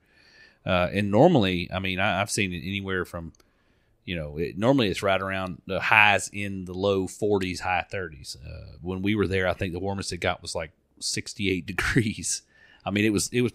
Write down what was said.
Uh, and normally, I mean, I, I've seen it anywhere from, you know, it normally it's right around the highs in the low forties, high thirties. Uh, when we were there, I think the warmest it got was like 68 degrees. I mean, it was, it was